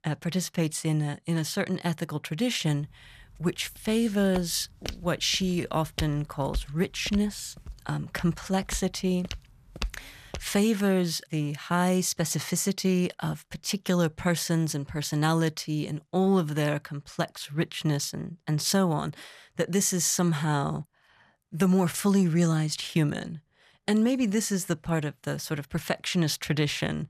uh, participates in a, in a certain ethical tradition which favors what she often calls richness, um, complexity, favors the high specificity of particular persons and personality and all of their complex richness and and so on that this is somehow the more fully realized human and maybe this is the part of the sort of perfectionist tradition